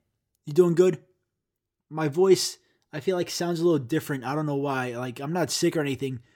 you doing good my voice i feel like sounds a little different i don't know why like i'm not sick or anything